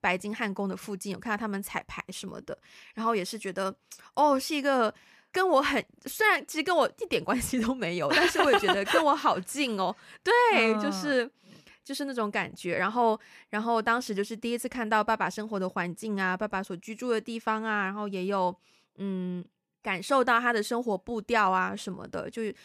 白金汉宫的附近，我看到他们彩排什么的，然后也是觉得哦，是一个跟我很虽然其实跟我一点关系都没有，但是我也觉得跟我好近哦。对，就是。Uh. 就是那种感觉，然后，然后当时就是第一次看到爸爸生活的环境啊，爸爸所居住的地方啊，然后也有嗯感受到他的生活步调啊什么的。就